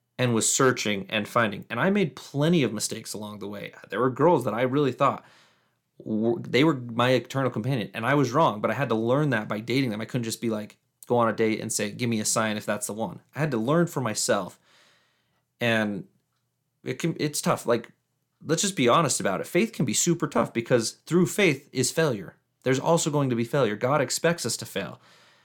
and was searching and finding, and I made plenty of mistakes along the way. There were girls that I really thought were, they were my eternal companion and I was wrong, but I had to learn that by dating them. I couldn't just be like, go on a date and say, give me a sign. If that's the one I had to learn for myself. And it can, it's tough. Like Let's just be honest about it. Faith can be super tough because through faith is failure. There's also going to be failure. God expects us to fail.